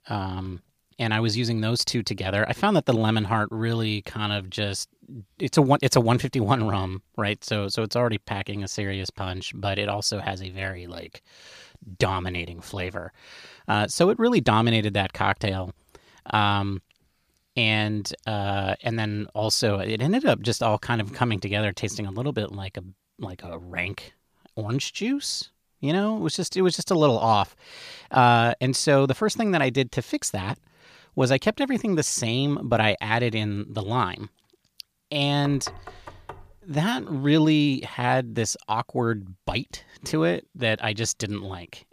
Um, and I was using those two together. I found that the Lemon Heart really kind of just, it's a, one, it's a 151 rum, right? So, so it's already packing a serious punch, but it also has a very like dominating flavor. Uh, so it really dominated that cocktail um and uh and then also it ended up just all kind of coming together tasting a little bit like a like a rank orange juice you know it was just it was just a little off uh and so the first thing that I did to fix that was I kept everything the same but I added in the lime and that really had this awkward bite to it that I just didn't like.